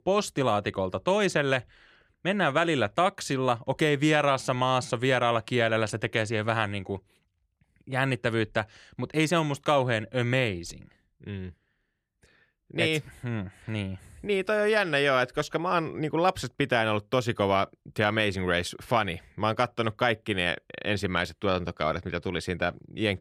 postilaatikolta toiselle? Mennään välillä taksilla, okei, vieraassa maassa, vieraalla kielellä, se tekee siihen vähän niin kuin jännittävyyttä, mutta ei se ole musta kauhean amazing. Mm. Niin. Et, hmm, niin. niin. toi on jännä joo, Et koska mä oon niin kuin lapset pitäen ollut tosi kova The Amazing Race funny. Mä oon kattonut kaikki ne ensimmäiset tuotantokaudet, mitä tuli siitä